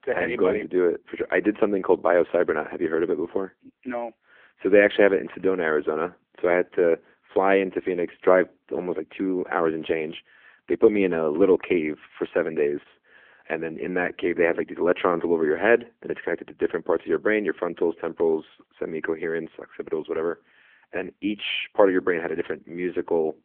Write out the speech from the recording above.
to anybody. I am anybody. going to do it for sure. I did something called bio Have you heard of it before? No. So they actually have it in Sedona, Arizona. So I had to fly into Phoenix, drive almost like two hours and change. They put me in a little cave for seven days. And then in that cave, they had like these electrons all over your head, and it's connected to different parts of your brain your frontals, temporals, semi coherence, occipitals, whatever. And each part of your brain had a different musical